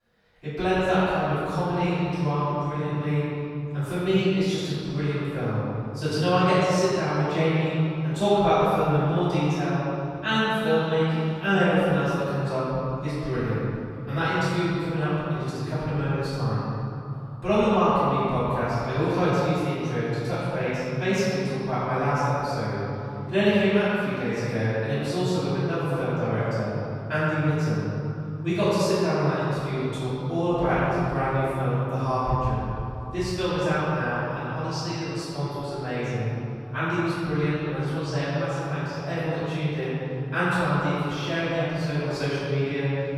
It blends that kind of comedy and drama brilliantly, and for me, it's just a brilliant film. So to know I get to sit down with Jamie and talk about the film in more detail, and filmmaking and everything else that comes up is brilliant. And that interview will be coming up in just a couple of moments' time. But on the Mark and Me podcast, I always like to use the intro to touch base and basically talk about my last episode. It only came out a few days ago and it was also with another film director, Andy Mitten. We got to sit down on that interview and talk all about his brand new film, The Harpinger. This film is out now and honestly the response was amazing. Andy was brilliant and I just want to say a massive thanks to everyone that tuned in and to Andy for sharing the episode on social media.